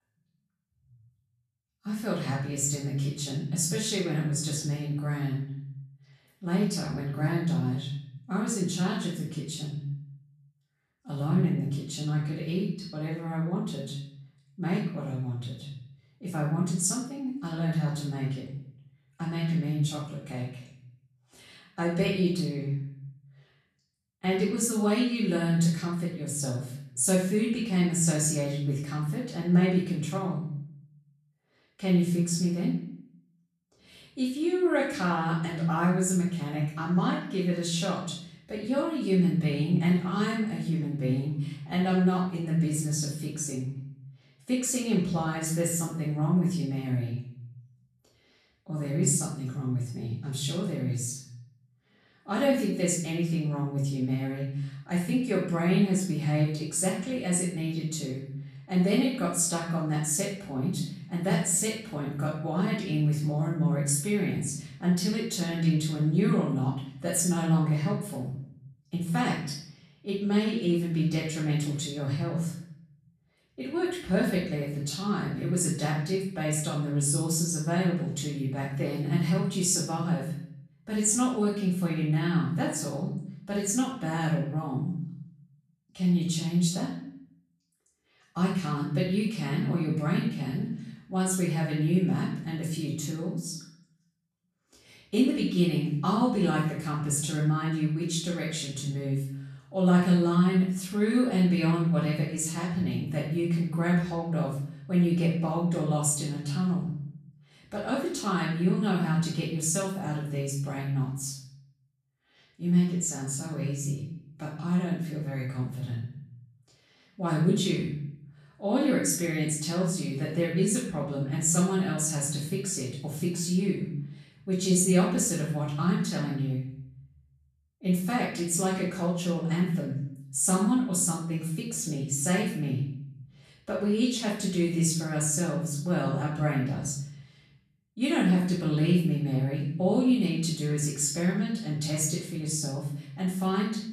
I felt happiest in the kitchen, especially when it was just me and Gran. Later, when Gran died, I was in charge of the kitchen. Alone in the kitchen, I could eat whatever I wanted, make what I wanted. If I wanted something, I learned how to make it. I make a mean chocolate cake. I bet you do. And it was the way you learned to comfort yourself, so food became associated with comfort and maybe control. Can you fix me then? If you were a car and I was a mechanic, I might give it a shot, but you're a human being and I'm a human being and I'm not in the business of fixing. Fixing implies there's something wrong with you, Mary. Or well, there is something wrong with me, I'm sure there is. I don't think there's anything wrong with you, Mary. I think your brain has behaved exactly as it needed to, and then it got stuck on that set point, and that set point got wired in with more and more experience until it turned into a neural knot that's no longer helpful. In fact, it may even be detrimental to your health. It worked perfectly at the time, it was adaptive based on the resources available to you back then and helped you survive. But it's not working for you now, that's all. But it's not bad or wrong. Can you change that? I can't, but you can, or your brain can, once we have a new map and a few tools. In the beginning, I'll be like the compass to remind you which direction to move. Or, like a line through and beyond whatever is happening that you can grab hold of when you get bogged or lost in a tunnel. But over time, you'll know how to get yourself out of these brain knots. You make it sound so easy, but I don't feel very confident. Why would you? All your experience tells you that there is a problem and someone else has to fix it or fix you, which is the opposite of what I'm telling you. In fact, it's like a cultural anthem. Someone or something fix me, save me. But we each have to do this for ourselves. Well, our brain does. You don't have to believe me, Mary. All you need to do is experiment and test it for yourself and find